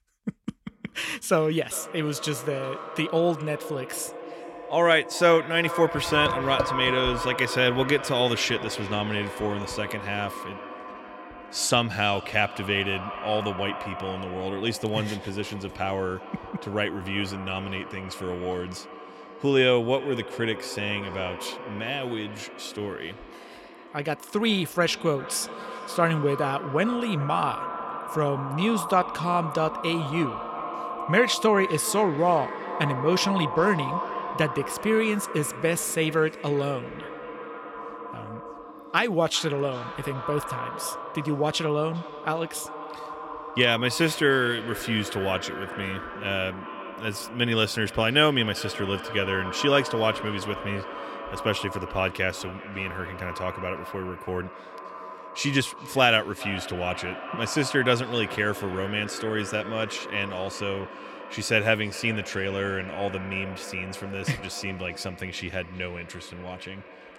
so yes it was just the the old netflix all right so 94 percent on rotten tomatoes like i said we'll get to all the shit this was nominated for in the second half it somehow captivated all the white people in the world or at least the ones in positions of power to write reviews and nominate things for awards. Julio, what were the critics saying about Marriage Story? I got three fresh quotes starting with uh Wenli Ma from news.com.au. Marriage Story is so raw and emotionally burning that the experience is best savored alone. Um I watched it alone, I think, both times. Did you watch it alone, Alex? Yeah, my sister refused to watch it with me. Uh, as many listeners probably know, me and my sister live together, and she likes to watch movies with me, especially for the podcast. So me and her can kind of talk about it before we record. She just flat out refused to watch it. My sister doesn't really care for romance stories that much. And also, she said, having seen the trailer and all the memed scenes from this, it just seemed like something she had no interest in watching.